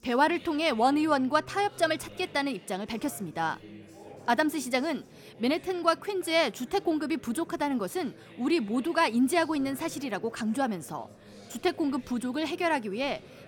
대화를 통해 원 의원과 타협점을 찾겠다는 입장을 밝혔습니다. 아담스 시장은 메네튼과 퀸즈의 주택 공급이 부족하다는 것은 우리 모두가 인지하고 있는 사실이라고 강조하면서 주택 공급 부족을 해결하기 위해